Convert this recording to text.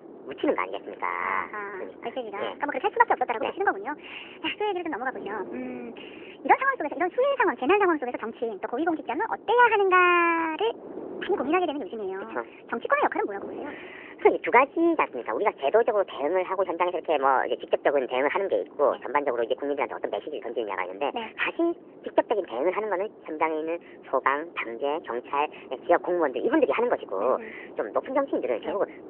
묻히는 거 아니겠습니까? 아, 아, 그러니까 메시지가 예. 그뭐 그러니까 그렇게 할 수밖에 없었다라고 네. 보시는 거군요. 자, 소외 얘기를 좀 넘어가 보죠. 음. 이런 상황 속에서 이런 수혜 상황 재난 상황 속에서 정치인 또 고위공직자는 어때야 하는가를 많이 고민하게 되는 요즘이에요 그렇죠. 정치권의 역할은 뭐라고 보세요 그러니까 이제 두가지지 않습니까 우리가 제도적으로 대응을 하고 현장에서 이렇게 뭐 이제 직접적인 대응을 하는 게 있고 네. 전반적으로 이제 국민들한테 어떤 메시지를 던지느냐가 있는데 네. 사실 직접적인 대응을 하는 거는 현장에 있는 소방, 방재 경찰, 지역 공무원들, 이분들이 하는 것이고, 음, 음. 좀 높은 정치인들은 결국은 네.